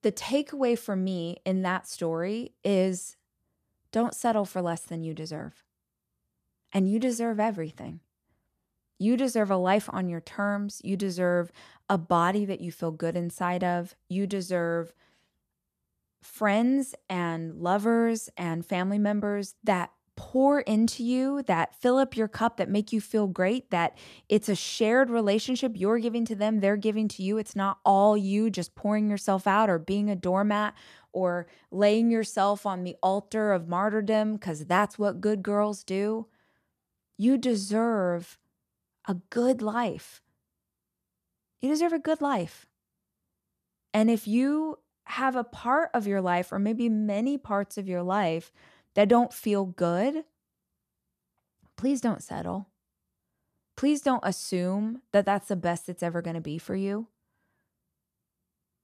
The takeaway for me in that story is don't settle for less than you deserve. And you deserve everything. You deserve a life on your terms. You deserve a body that you feel good inside of. You deserve friends and lovers and family members that pour into you, that fill up your cup, that make you feel great, that it's a shared relationship. You're giving to them, they're giving to you. It's not all you just pouring yourself out or being a doormat or laying yourself on the altar of martyrdom because that's what good girls do. You deserve. A good life. You deserve a good life. And if you have a part of your life or maybe many parts of your life that don't feel good, please don't settle. Please don't assume that that's the best it's ever going to be for you.